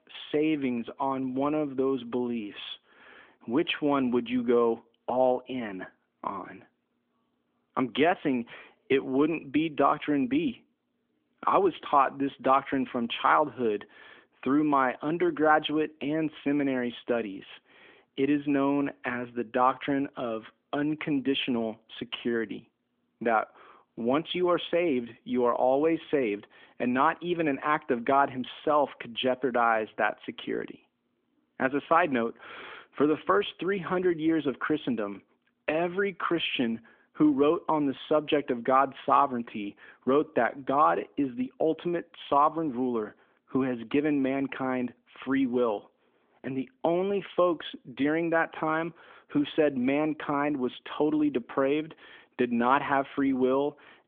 savings on one of those beliefs, which one would you go all in on? I'm guessing it wouldn't be Doctrine B. I was taught this doctrine from childhood through my undergraduate and seminary studies. It is known as the doctrine of unconditional security, that once you are saved, you are always saved, and not even an act of God Himself could jeopardize that security. As a side note, for the first 300 years of Christendom, every Christian who wrote on the subject of God's sovereignty wrote that God is the ultimate sovereign ruler who has given mankind free will. And the only folks during that time who said mankind was totally depraved, did not have free will,